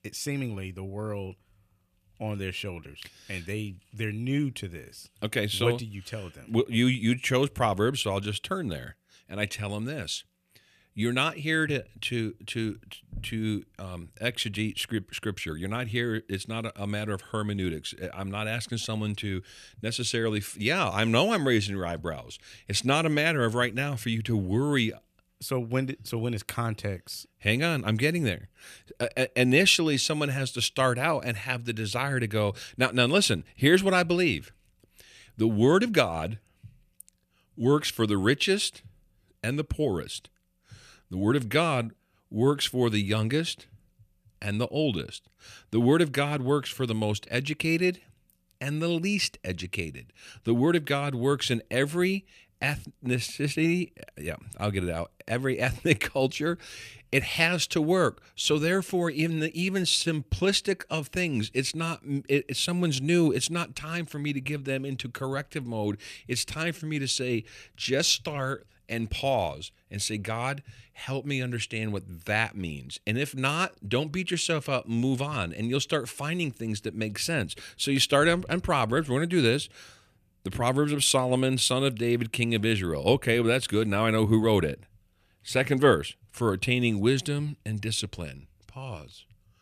it seemingly the world on their shoulders and they they're new to this, okay, so what do you tell them well you you chose Proverbs, so I'll just turn there. And I tell them this: You're not here to to to, to um, exegete scrip- scripture. You're not here. It's not a, a matter of hermeneutics. I'm not asking someone to necessarily. F- yeah, I know I'm raising your eyebrows. It's not a matter of right now for you to worry. So when? Did, so when is context? Hang on, I'm getting there. Uh, initially, someone has to start out and have the desire to go. Now, now listen. Here's what I believe: The word of God works for the richest and the poorest the word of god works for the youngest and the oldest the word of god works for the most educated and the least educated the word of god works in every ethnicity yeah i'll get it out every ethnic culture it has to work so therefore even the even simplistic of things it's not it's someone's new it's not time for me to give them into corrective mode it's time for me to say just start and pause and say, God, help me understand what that means. And if not, don't beat yourself up, move on, and you'll start finding things that make sense. So you start on, on Proverbs, we're gonna do this the Proverbs of Solomon, son of David, king of Israel. Okay, well, that's good. Now I know who wrote it. Second verse, for attaining wisdom and discipline. Pause.